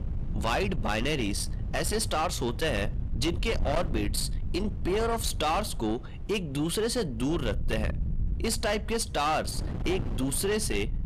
wide binaries ऐसे stars होते हैं जिनके orbits in pair of stars को एक दूसरे से दूर रखते हैं इस टाइप के स्टार्स एक दूसरे से